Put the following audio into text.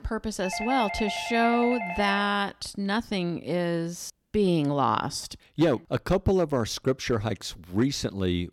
purpose as well to show that nothing is being lost. yeah a couple of our scripture hikes recently